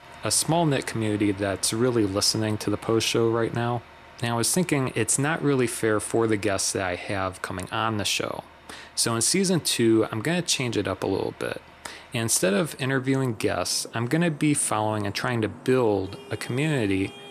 a small knit community that's really listening to the post show right now. Now, I was thinking it's not really fair for the guests that I have coming on the show. So, in season two, I'm going to change it up a little bit. And instead of interviewing guests, I'm going to be following and trying to build a community